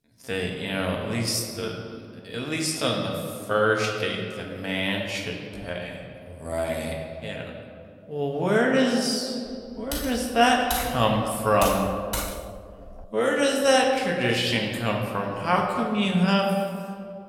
that you know, at least the at least on the first date, the man should pay, right? You know, well, where does where does that come from? Where does that tradition come from? How come you have,